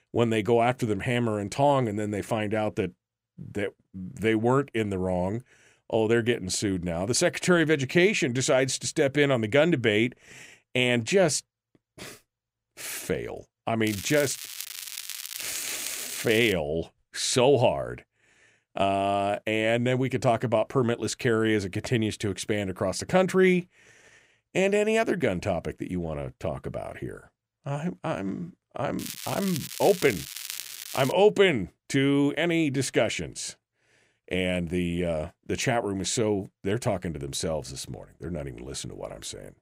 when they go after them hammer and tong, and then they find out that that they weren't in the wrong. Oh, they're getting sued now. The Secretary of Education decides to step in on the gun debate and just fail. I mean, just fail so hard. Uh, and then we could talk about permitless carry as it continues to expand across the country and any other gun topic that you want to talk about here. I, I'm, I'm, I'm open. I'm open to any discussions. And the the chat room is so, they're talking to themselves this morning. They're not even listening to what I'm saying.